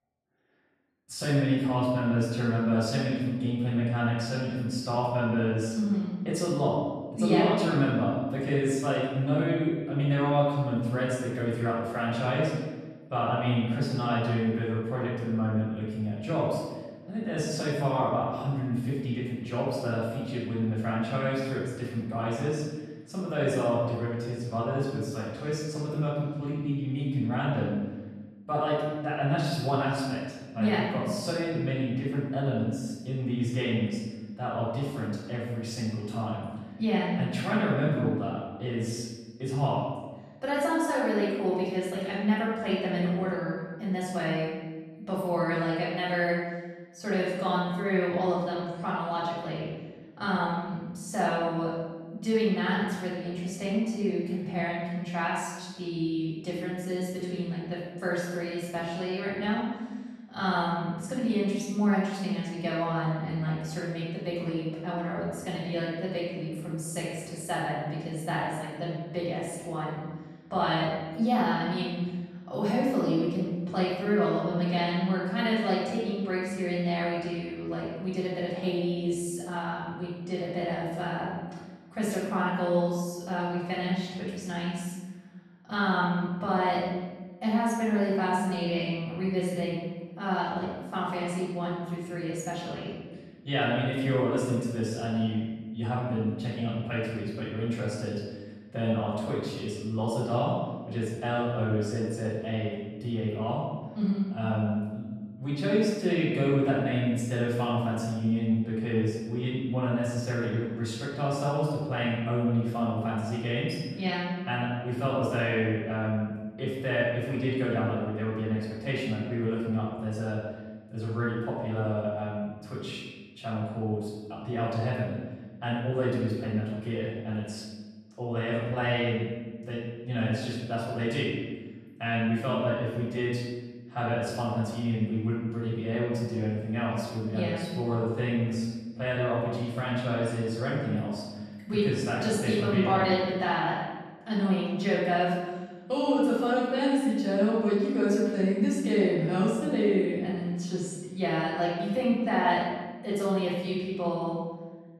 So many cast members to remember, so many different gameplay mechanics, so many different staff members. Mm -hmm. It's a lot. It's a lot to remember because, like, no, I mean, there are common threads that go throughout the franchise. But I mean, Chris and I are doing a bit of a project at the moment looking at jobs. I think there's so far about 150 different jobs that are featured within the franchise through its different guises. Some of those are derivatives of others with slight twists, some of them are completely unique and random. But like that and that's just one aspect. Like yeah. you've got so many different elements in these games that are different every single time. Yeah. And trying to remember all that is is hard. But it's also really cool because like I've never played them in order in this way before. Like I've never sort of gone through all of them chronologically. Um so Doing that, it's really interesting to compare and contrast the differences between like the first three, especially right now um it's gonna be interest- more interesting as we go on and like sort of make the big leap. I wonder what's gonna be like the big leap from six to seven because that is like the biggest one, but yeah, I mean, hopefully we can play through all of them again. We're kind of like taking breaks here and there we do like we did a bit of hades um we did a bit of uh crystal chronicles uh we finished which was nice um but it has been really fascinating revisiting uh like final fantasy one through three especially yeah and i mean if you're listening to this and you you haven't been checking out the playthroughs but you're interested then our twitch is lozadar which is l-o-z-z-a-d-a-r mm-hmm. um we chose to go with that name instead of Final Fantasy Union because we didn't want to necessarily restrict ourselves to playing only Final Fantasy games. Yeah. And we felt as though um, if there, if we did go down that route, there would be an expectation. Like we were looking up, there's a, there's a really popular um, Twitch channel called The Outer Heaven, and all they do is play Metal Gear, and it's all they ever play. And they, you know, it's just that's what they do. And we felt that if we did. Have it as Final Fantasy Union, we wouldn't really be able to do anything else. We'd be able yeah. to explore other things, play other RPG franchises, or anything else. because We'd that just keep would be bombarded with that annoying joke of, "Oh, it's a Final Fantasy channel, but you guys are playing this game. How silly!" And it's just, yeah, like you think that it's only a few people